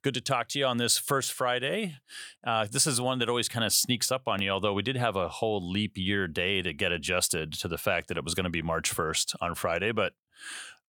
good to talk to you on this First Friday. Uh, this is one that always kind of sneaks up on you. Although we did have a whole leap year day to get adjusted to the fact that it was going to be March first on Friday, but